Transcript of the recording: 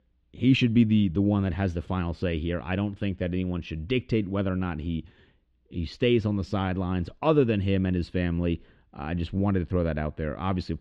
He should be the, the one that has the final say here. I don't think that anyone should dictate whether or not he, he stays on the sidelines other than him and his family. I just wanted to throw that out there. Obviously, of